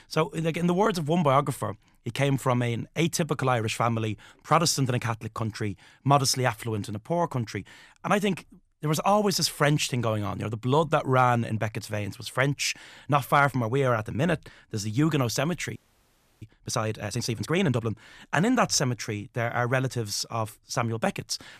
So, in the, in the words of one biographer, he came from an atypical irish family, protestant in a catholic country, modestly affluent in a poor country. and i think there was always this french thing going on. you know, the blood that ran in beckett's veins was french. not far from where we are at the minute, there's a huguenot cemetery beside uh, St. Stephen's Green in Dublin. And in that cemetery, there are relatives of Samuel Beckett's.